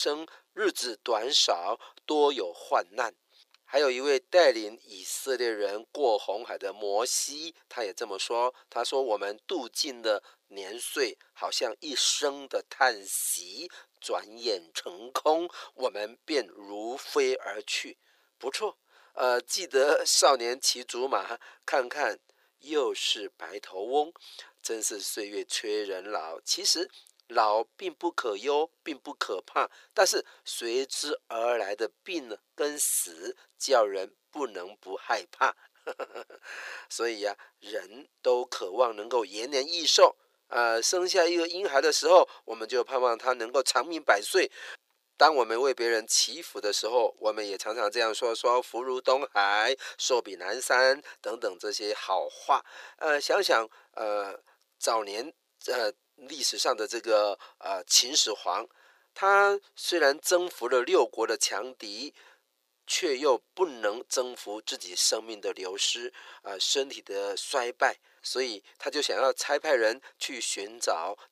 生，日子短少，多有患难。还有一位带领以色列人过红海的摩西，他也这么说：他说我们度境的。年岁好像一生的叹息，转眼成空，我们便如飞而去。不错，呃，记得少年骑竹马，看看又是白头翁，真是岁月催人老。其实老并不可忧，并不可怕，但是随之而来的病跟死，叫人不能不害怕。所以呀、啊，人都渴望能够延年益寿。呃，生下一个婴孩的时候，我们就盼望他能够长命百岁。当我们为别人祈福的时候，我们也常常这样说说“福如东海，寿比南山”等等这些好话。呃，想想，呃，早年，呃，历史上的这个呃秦始皇，他虽然征服了六国的强敌，却又不能征服自己生命的流失，啊、呃，身体的衰败。所以，他就想要差派人去寻找